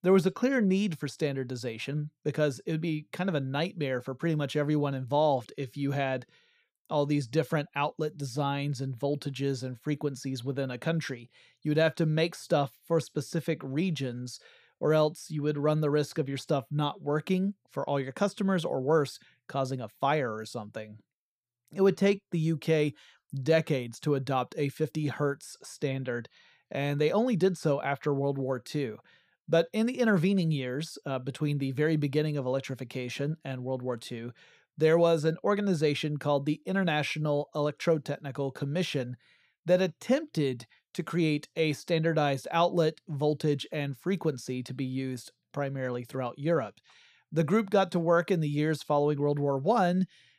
There was a clear need for standardization because it would be kind of a nightmare for pretty much everyone involved if you had. All these different outlet designs and voltages and frequencies within a country. You'd have to make stuff for specific regions, or else you would run the risk of your stuff not working for all your customers, or worse, causing a fire or something. It would take the UK decades to adopt a 50 Hertz standard, and they only did so after World War II. But in the intervening years, uh, between the very beginning of electrification and World War II, there was an organization called the International Electrotechnical Commission that attempted to create a standardized outlet, voltage, and frequency to be used primarily throughout Europe. The group got to work in the years following World War I,